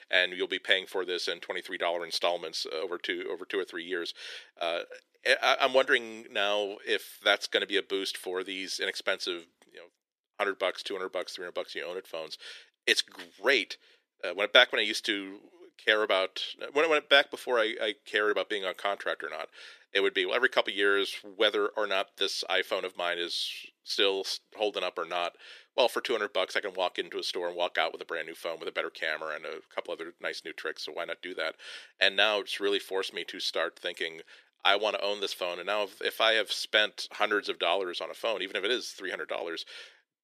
and you'll be paying for this in $23 installments over two over two or three years uh, I, i'm wondering now if that's going to be a boost for these inexpensive you know 100 bucks 200 bucks 300 bucks you own at it phones it's great uh, when back when i used to Care about when I went back before I I cared about being on contract or not. It would be well every couple of years whether or not this iPhone of mine is still holding up or not. Well, for two hundred bucks, I can walk into a store and walk out with a brand new phone with a better camera and a couple other nice new tricks. So why not do that? And now it's really forced me to start thinking. I want to own this phone, and now if, if I have spent hundreds of dollars on a phone, even if it is three hundred dollars,